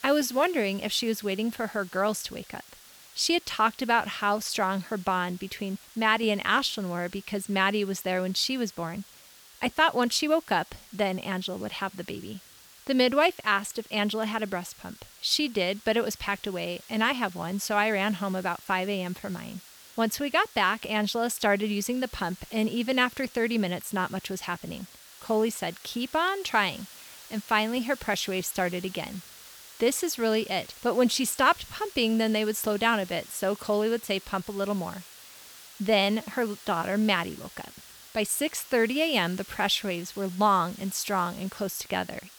I was wondering if she was waiting for her girls to wake up. She had talked about how strong her bond between Maddie and Ashlyn were because Maddie was there when she was born. I thought once she woke up, then Angela would have the baby. The midwife asked if Angela had a breast pump. She did, but it was packed away, and I have one, so I ran home about 5 a.m. for mine. Once we got back, Angela started using the pump, and even after thirty minutes not much was happening. Coley said, Keep on trying. And finally her pressure wave started again. This is really it. But when she stopped pumping, then they would slow down a bit, so Coley would say, Pump a little more. Then her daughter Maddie woke up. By six thirty AM the pressure waves were long and strong and close together,